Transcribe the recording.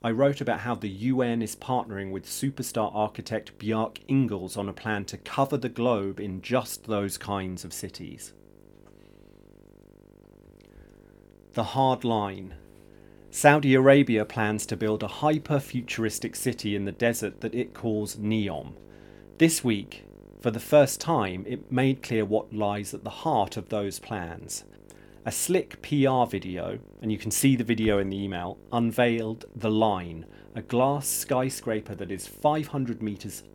I wrote about how the UN is partnering with superstar architect Bjarke Ingels on a plan to cover the globe in just those kinds of cities. The hard line. Saudi Arabia plans to build a hyper futuristic city in the desert that it calls Neom. This week, for the first time, it made clear what lies at the heart of those plans. A slick PR video, and you can see the video in the email, unveiled the line, a glass skyscraper that is 500 metres